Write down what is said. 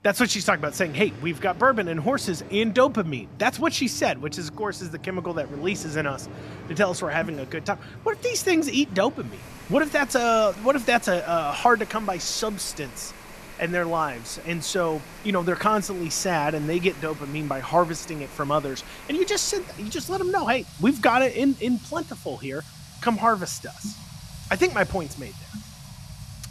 that's what she's talking about saying hey we've got bourbon and horses and dopamine that's what she said which is of course is the chemical that releases in us to tell us we're having a good time what if these things eat dopamine what if that's a what if that's a, a hard to come by substance in their lives and so you know they're constantly sad and they get dopamine by harvesting it from others and you just said that. you just let them know hey we've got it in in plentiful here come harvest us I think my points made there